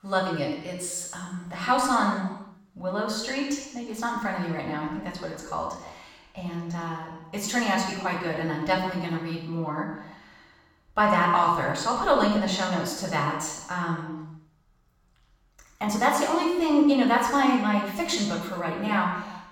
loving it. It's um, The House on Willow Street. Maybe it's not in front of me right now. I think that's what it's called. And uh, it's turning out to be quite good, and I'm definitely going to read more by that author. So I'll put a link in the show notes to that. Um, and so that's the only thing, you know, that's my, my fiction book for right now.